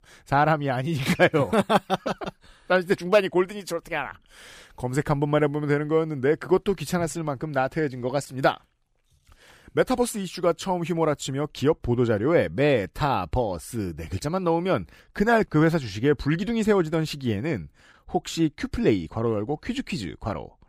사람이 아니니까요. 30대 중반이 골드니치를 어떻게 알아? 검색 한 번만 해보면 되는 거였는데 그것도 귀찮았을 만큼 나태해진 것 같습니다. 메타버스 이슈가 처음 휘몰아치며 기업 보도자료에 메-타-버-스 네 글자만 넣으면 그날 그 회사 주식에 불기둥이 세워지던 시기에는 혹시 큐플레이 괄호 열고 퀴즈 퀴즈